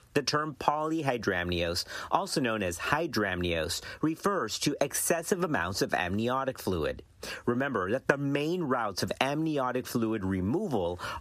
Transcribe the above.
The term polyhydramnios, also known as hydramnios, refers to excessive amounts of amniotic fluid. Remember that the main routes of amniotic fluid removal